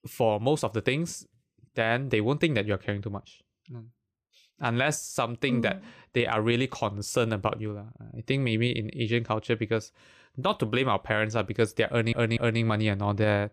for most of the things then they won't think that you're caring too much mm. Unless something mm. that they are really concerned about you, la. I think maybe in Asian culture, because not to blame our parents, la, because they are because they're earning money and all